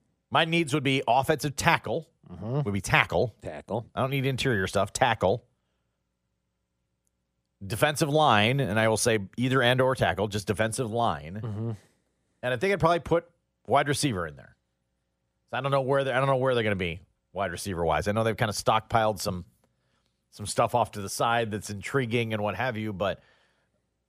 my needs would be offensive tackle. Mm-hmm. Would be tackle, tackle. I don't need interior stuff. Tackle, defensive line, and I will say either and or tackle, just defensive line. Mm-hmm. And I think I'd probably put wide receiver in there. So I don't know where they're. I don't know where they're going to be wide receiver wise. I know they've kind of stockpiled some, some stuff off to the side that's intriguing and what have you, but